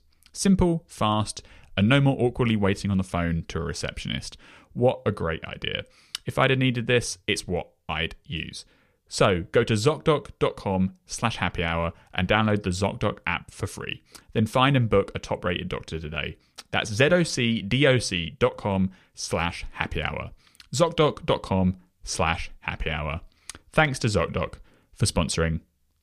Simple, fast, and no more awkwardly waiting on the phone to a receptionist. What a great idea. If I'd have needed this, it's what I'd use. So go to ZocDoc.com slash happy hour and download the ZocDoc app for free. Then find and book a top rated doctor today. That's com slash happy hour. ZOCDOC.com slash happy hour. Thanks to ZOCDOC for sponsoring